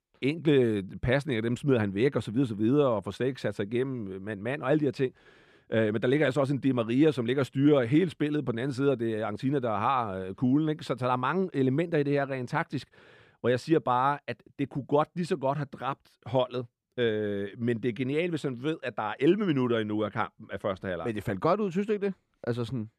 enkle pasninger. Dem smider han væk og videre, Og, videre, og får slet ikke sat sig igennem mand mand og alle de her ting. men der ligger altså også en Di Maria, som ligger og styrer hele spillet på den anden side, og det er Argentina, der har kullen. kuglen. Ikke? Så der er mange elementer i det her rent taktisk. hvor jeg siger bare, at det kunne godt lige så godt have dræbt holdet. men det er genialt, hvis man ved, at der er 11 minutter endnu af kampen af første halvleg. Men det faldt godt ud, synes du ikke det? Altså sådan...